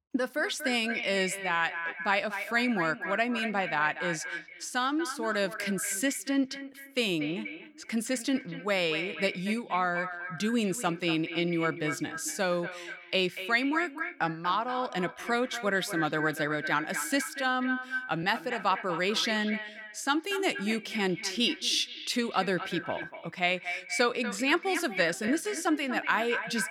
The first thing is that by a framework, what I mean by that is some sort of consistent thing, consistent way that you are doing something in your business. So, a framework, a model, an approach, what are some other words I wrote down? A system, a method of operation, something that you can teach to other people. Okay. So, examples of this, and this is something that I just